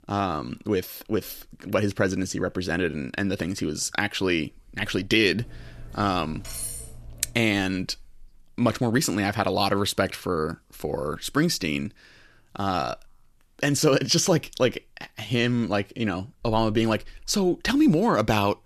with with what his presidency represented and and the things he was actually actually did um, and much more recently i've had a lot of respect for for springsteen uh, and so it's just like like him like you know obama being like so tell me more about